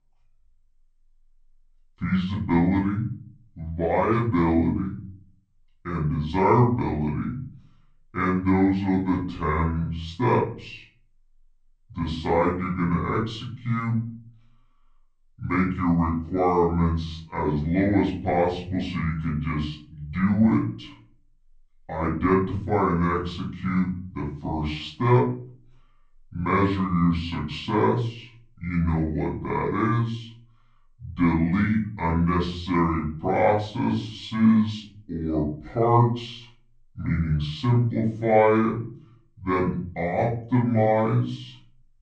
feasibility, viability, and desirability. And those are the 10 steps. Decide you're going to execute, make your requirements as low as possible so you can just do it. Identify and execute the first step, measure your success. You know what that is. Delete unnecessary processes or parts, meaning simplify it, then optimize,